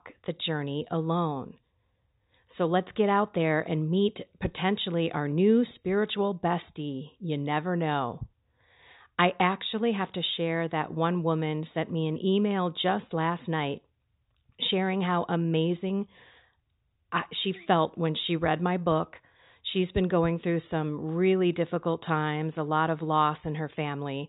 the journey alone. So, let's get out there and meet potentially our new spiritual bestie. You never know. I actually have to share that one woman sent me an email just last night sharing how amazing she felt when she read my book. She's been going through some really difficult times, a lot of loss in her family,